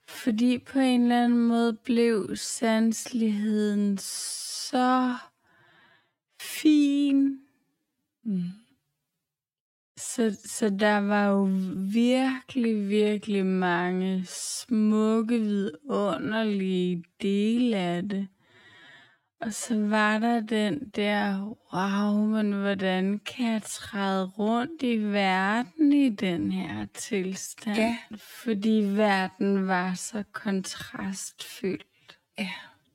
fordi på en eller anden måde blev sansligheden så fin. Så, så der var jo virkelig, virkelig mange smukke, vidunderlige dele af det. Og så var der den der, wow, men hvordan kan jeg træde rundt i verden i den her tilstand? Ja. Fordi verden var så kontrastfyldt. Ja.